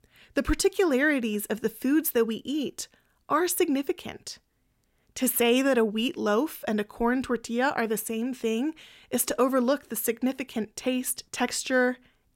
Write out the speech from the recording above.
The particularities of the foods that we eat are significant. To say that a wheat loaf and a corn tortilla are the same thing is to overlook the significant taste, texture,